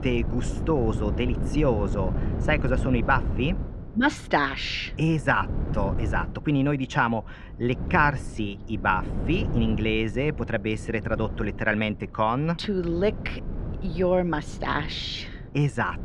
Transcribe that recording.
gustoso, delizioso. Sai cosa sono i baffi? Mustache Esatto. Esatto. Quindi noi diciamo leccarsi i baffi, in inglese potrebbe essere tradotto letteralmente con to lick your mustache.